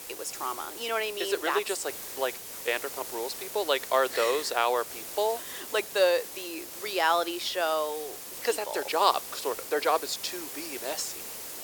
it was trauma you know what i mean is it really that's- just like like vanderpump rules people like are those our people like the the reality show because that's their job sort of their job is to be messy